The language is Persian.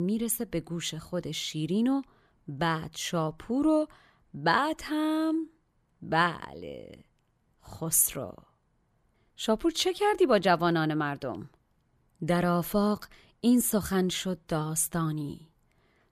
میرسه به گوش خود شیرین و بعد شاپور و بعد هم بله خسرو شاپور چه کردی با جوانان مردم؟ در آفاق این سخن شد داستانی